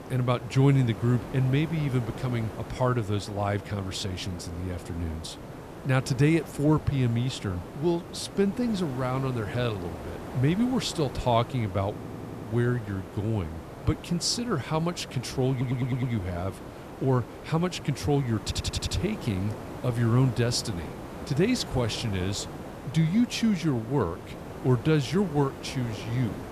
and about joining the group and maybe even becoming a part of those live conversations in the afternoons. Now, today at 4 p.m. Eastern, we'll spin things around on their head a little bit. Maybe we're still talking about where you're going, but consider how much control you have or how much control you're taking of your own destiny. Today's question is Do you choose your work? Or does your work choose you?